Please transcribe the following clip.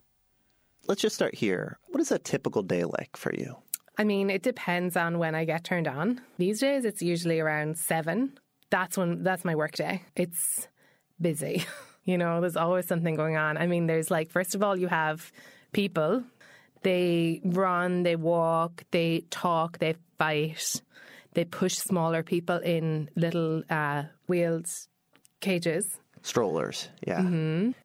Let's just start here. What is a typical day like for you? i mean it depends on when i get turned on these days it's usually around seven that's when that's my workday it's busy you know there's always something going on i mean there's like first of all you have people they run they walk they talk they fight they push smaller people in little uh, wheels cages strollers yeah mm-hmm.